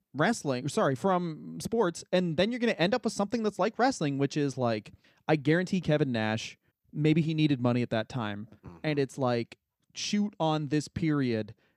wrestling, sorry, from sports. And then you're going to end up with something that's like wrestling, which is like, I guarantee Kevin Nash, maybe he needed money at that time. Mm -hmm. And it's like, shoot on this period.